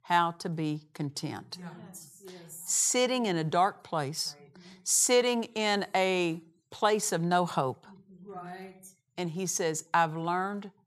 How to be content. Yes, yes. Sitting in a dark place, right. sitting in a place of no hope. Right. And he says, I've learned